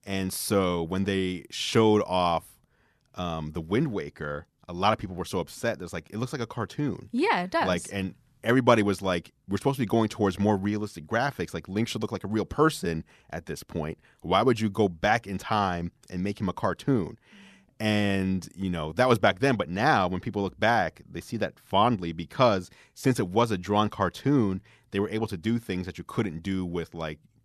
And so when they showed off um, the *Wind Waker*, a lot of people were so upset. It's like it looks like a cartoon. Yeah, it does. Like, and everybody was like, "We're supposed to be going towards more realistic graphics. Like Link should look like a real person at this point. Why would you go back in time and make him a cartoon?" And, you know, that was back then. But now, when people look back, they see that fondly because since it was a drawn cartoon, they were able to do things that you couldn't do with, like,